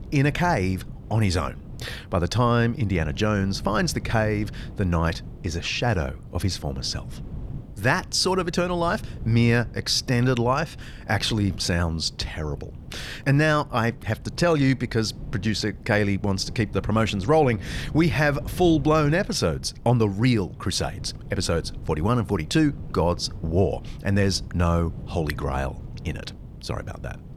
in a cave on his own. By the time Indiana Jones finds the cave, the knight is a shadow of his former self. That sort of eternal life, mere extended life, actually sounds terrible. And now I have to tell you, because producer Kaylee wants to keep the promotions rolling, we have full blown episodes on the real Crusades. Episodes 41 and 42, God's War, and there's no Holy Grail in it. Sorry about that.